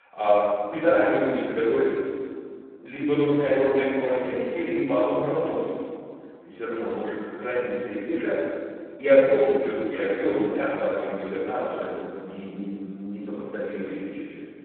а ты заранее его не заготовишь, либо нужны огромные холодильники, либо оно протухнет. Зерно может храниться и лежать. И объемы все-таки, объемы мяса, объемы зерна, но это несопоставимые не, не вещи